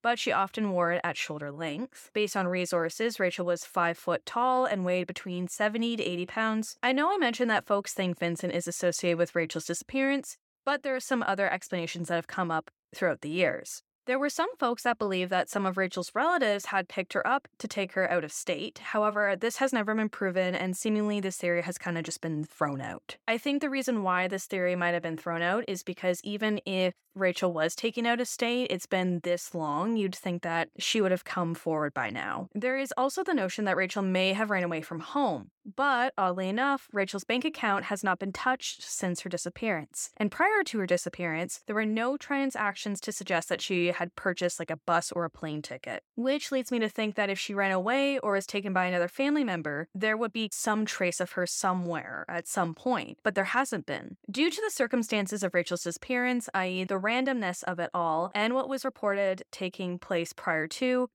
but she often wore it at shoulder length. Based on resources, Rachel was five foot tall and weighed between 70 to 80 pounds. I know I mentioned that folks think Vincent is associated with Rachel's disappearance, but there are some other explanations that have come up throughout the years. There were some folks that believe that some of Rachel's relatives had picked her up to take her out of state. However, this has never been proven, and seemingly this theory has kind of just been thrown out. I think the reason why this theory might have been thrown out is because even if Rachel was taken out of state, it's been this long, you'd think that she would have come forward by now. There is also the notion that Rachel may have ran away from home, but oddly enough, Rachel's bank account has not been touched since her disappearance. And prior to her disappearance, there were no transactions to suggest that she. Had purchased like a bus or a plane ticket. Which leads me to think that if she ran away or was taken by another family member, there would be some trace of her somewhere at some point, but there hasn't been. Due to the circumstances of Rachel's disappearance, i.e., the randomness of it all, and what was reported taking place prior to,